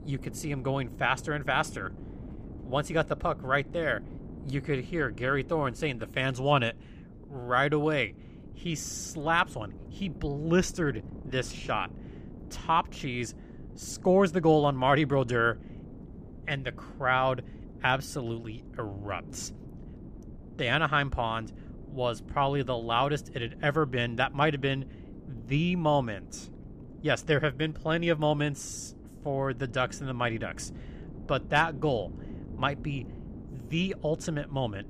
you could see him going faster and faster. Once he got the puck right there, you could hear Gary Thorne saying the fans want it right away. He slaps one, he blistered this shot. Top cheese scores the goal on Marty Brodeur. And the crowd absolutely erupts. The Anaheim Pond was probably the loudest it had ever been. That might have been the moment. Yes, there have been plenty of moments for the Ducks and the Mighty Ducks, but that goal might be the ultimate moment